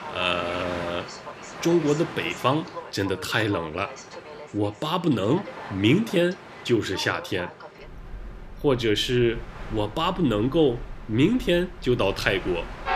呃，中国的北方真的太冷了，我巴不能明天就是夏天，或者是我巴不能够明天就到泰国